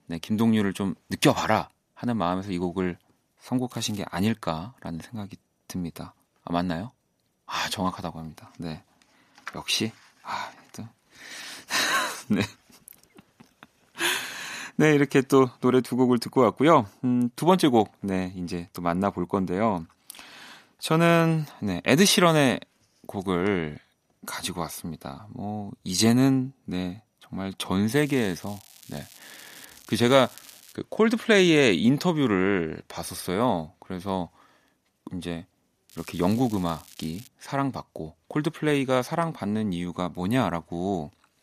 네, 김동률을 좀 느껴봐라 하는 마음에서 이 곡을 선곡하신 게 아닐까라는 생각이 듭니다 아~ 맞나요 아~ 정확하다고 합니다 네 역시 아~ 네, 네 이렇게 또 노래 두 곡을 듣고 왔고요. 음, 두 번째 곡, 네 이제 또 만나볼 건데요. 저는 네 에드 실런의 곡을 가지고 왔습니다. 뭐 이제는 네 정말 전 세계에서 네그 제가 콜드 그 플레이의 인터뷰를 봤었어요. 그래서 이제 이렇게 영국 음악이 사랑받고 콜드 플레이가 사랑받는 이유가 뭐냐라고.